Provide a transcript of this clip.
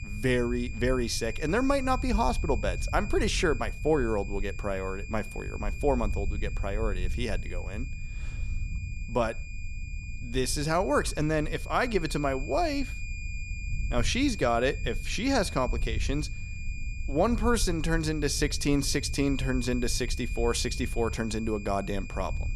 very, very sick. And there might not be hospital beds. I'm pretty sure my four year old will get priority. My four year, my four month old will get priority if he had to go in. But this is how it works. And then if I give it to my wife, now she's got it. If she has complications, one person turns into 16, 16 turns into 64, 64 turns into a goddamn problem.